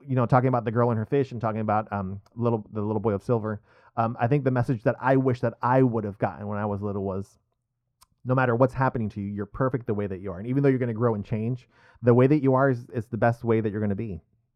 you know talking about the girl and her fish and talking about um little the little boy of silver. Um. I think the message that I wish that I would have gotten when I was little was. No matter what's happening to you, you're perfect the way that you are. And even though you're going to grow and change, the way that you are is, is the best way that you're going to be.